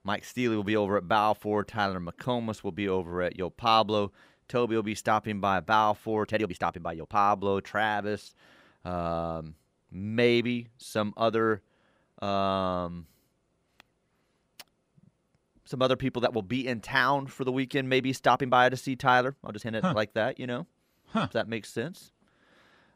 mike steele will be over at balfour tyler mccomas will be over at yo pablo toby will be stopping by balfour teddy will be stopping by yo pablo travis um, maybe some other um, some other people that will be in town for the weekend, maybe stopping by to see Tyler. I'll just hint huh. it like that, you know. Huh. If That makes sense.